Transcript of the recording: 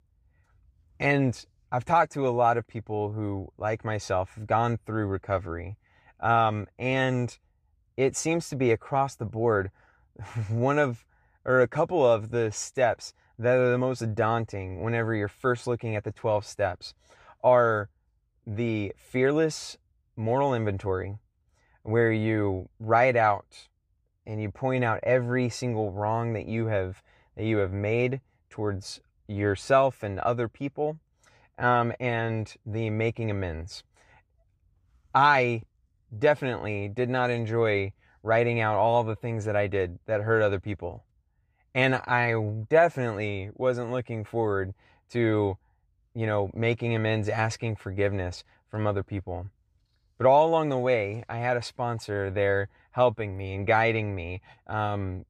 and i've talked to a lot of people who like myself have gone through recovery um, and it seems to be across the board one of or a couple of the steps that are the most daunting whenever you're first looking at the 12 steps are the fearless moral inventory where you write out and you point out every single wrong that you have, that you have made towards yourself and other people um, and the making amends i definitely did not enjoy writing out all the things that i did that hurt other people and i definitely wasn't looking forward to you know making amends asking forgiveness from other people but all along the way, I had a sponsor there helping me and guiding me, um,